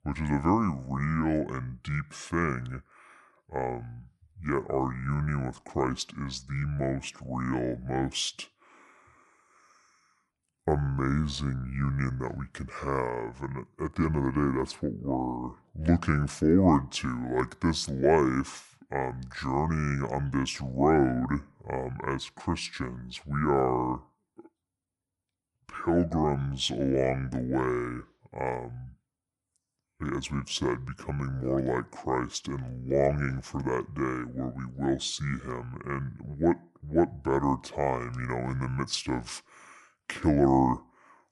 which is a very real and deep thing. Um, yet our union with Christ is the most real, most amazing union that we can have. And at the end of the day, that's what we're looking forward to. Like this life, um, journeying on this road um, as Christians, we are pilgrims along the way. Um, as we've said, becoming more like Christ and longing for that day where we will see Him. And what what better time, you know, in the midst of killer